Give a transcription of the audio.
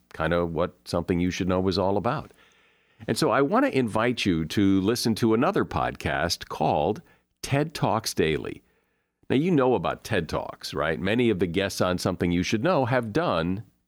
kind of what Something You Should Know is all about. And so I want to invite you to listen to another podcast called TED Talks Daily. Now, you know about TED Talks, right? Many of the guests on Something You Should Know have done